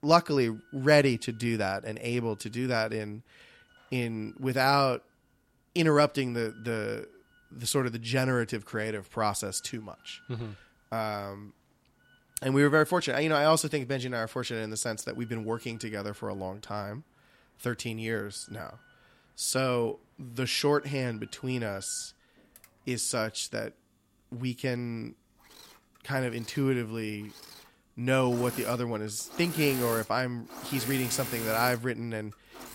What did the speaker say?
luckily ready to do that and able to do that in, in, without interrupting the, the, the sort of the generative creative process too much mm-hmm. Um, and we were very fortunate. You know, I also think Benji and I are fortunate in the sense that we've been working together for a long time, thirteen years now. So the shorthand between us is such that we can kind of intuitively know what the other one is thinking. Or if I'm he's reading something that I've written and